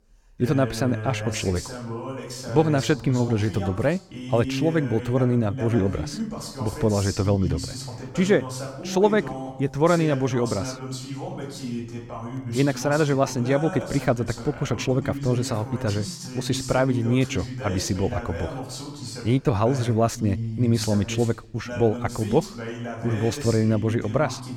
Je to napísané až o človeku. Boh na všetkým hovoril, že je to dobré, ale človek bol tvorený na Boží obraz. Boh povedal, že je to veľmi dobre. Čiže človek je tvorený na Boží obraz. Jednak sa ráda, že vlastne diabol, keď prichádza, tak pokúša človeka v tom, že sa ho pýta, že musíš spraviť niečo, aby si bol ako Boh. Nie je to haus, že vlastne inými slovami človek už bol ako Boh, už bol stvorený na Boží obraz